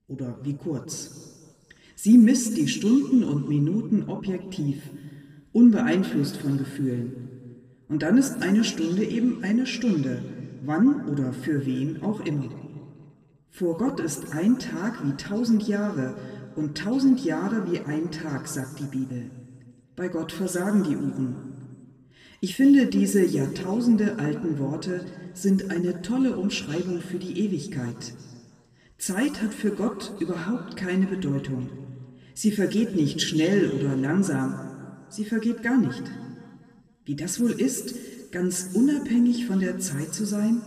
oder wie kurz. Sie misst die Stunden und Minuten objektiv, unbeeinflusst von Gefühlen. Und dann ist eine Stunde eben eine Stunde, wann oder für wen auch immer. Vor Gott ist ein Tag wie tausend Jahre und tausend Jahre wie ein Tag, sagt die Bibel. Bei Gott versagen die Uhren. Ich finde, diese Jahrtausende alten Worte sind eine tolle Umschreibung für die Ewigkeit. Zeit hat für Gott überhaupt keine Bedeutung. Sie vergeht nicht schnell oder langsam, sie vergeht gar nicht. Wie das wohl ist, ganz unabhängig von der Zeit zu sein?